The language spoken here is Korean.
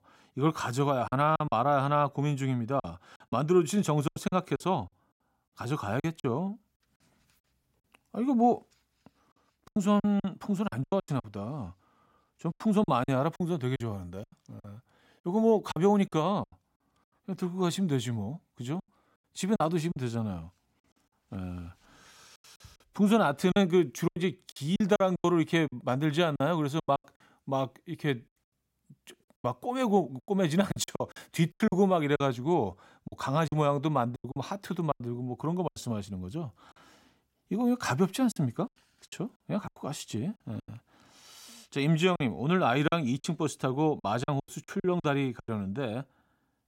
이걸 가져가야 하나 말아야 하나 고민 중입니다. 만들어 주신 정성을 생각해서 가져가야겠죠. 아, 이거 뭐... 풍선, 풍선 안 좋아하시나 보다. 전 풍선 많이 알아. 풍선 되게 좋아하는데. 이거 예. 뭐 가벼우니까 들고 가시면 되지 뭐. 그죠? 집에 놔두시면 되잖아요. 예. 풍선 아트는 그 주로 이제 길다란 거를 이렇게 만들지 않나요? 그래서 막, 막, 이렇게 막 꼬매고, 꼬매지는 않죠. 뒤틀고 막 이래가지고 뭐 강아지 모양도 만들고 뭐 하트도 만들고 뭐 그런 거 말씀하시는 거죠. 이거 왜 가볍지 않습니까? 그냥 렇죠 갖고 가시지. 자, 임지영님, 오늘 아이랑 2층 버스 타고 마장호수 출렁다리 가려는데